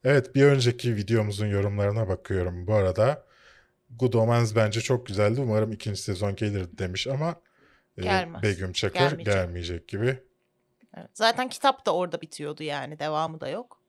Evet bir önceki videomuzun yorumlarına bakıyorum bu arada. Good Omens bence çok güzeldi. Umarım ikinci sezon gelir demiş ama Gelmez. E, Begüm Çakır gelmeyecek gibi. Zaten kitap da orada bitiyordu yani devamı da yok.